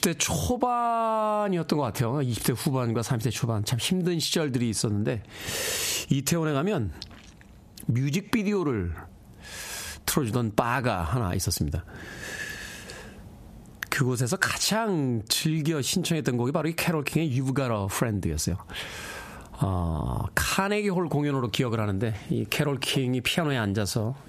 30대 초반이었던 것 같아요. 20대 후반과 30대 초반. 참 힘든 시절들이 있었는데 이태원에 가면 뮤직비디오를 틀어 주던 바가 하나 있었습니다. 그곳에서 가장 즐겨 신청했던 곡이 바로 이 캐롤킹의 유브가 i 프렌드 였어요. 어 카네기홀 공연으로 기억을 하는데 이 캐롤 킹이 피아노에 앉아서